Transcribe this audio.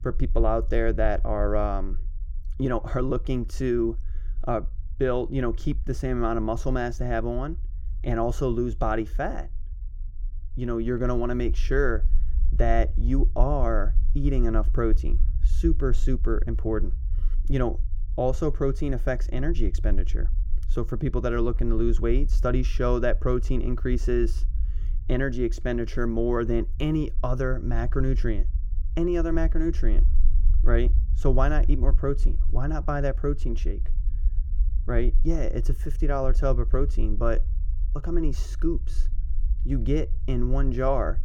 For people out there that are um, you know are looking to uh, build you know keep the same amount of muscle mass to have on and also lose body fat you know you're going to want to make sure that you are eating enough protein super super important you know also protein affects energy expenditure so for people that are looking to lose weight studies show that protein increases energy expenditure more than any other macronutrient any other macronutrient, right? So, why not eat more protein? Why not buy that protein shake, right? Yeah, it's a $50 tub of protein, but look how many scoops you get in one jar.